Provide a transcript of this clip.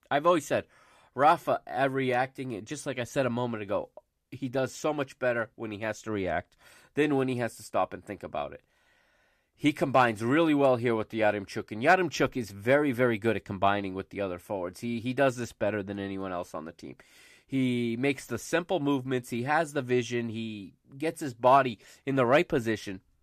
I've always said, Rafa reacting, just like I said a moment ago, he does so much better when he has to react than when he has to stop and think about it. He combines really well here with Yadimchuk, and Yadimchuk is very, very good at combining with the other forwards. He, he does this better than anyone else on the team. He makes the simple movements, he has the vision, he gets his body in the right position.